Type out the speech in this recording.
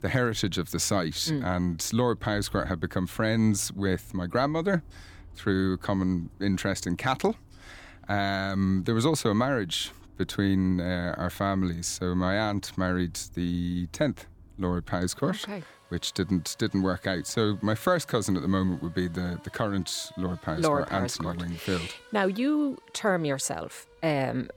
the heritage of the site. Mm. And Lord Powesquart had become friends with my grandmother through common interest in cattle. Um, there was also a marriage between uh, our families. So my aunt married the 10th. Lord Powerscourt, okay. which didn't didn't work out. So my first cousin at the moment would be the the current Lord Powerscourt and smuggling field Now you term yourself um,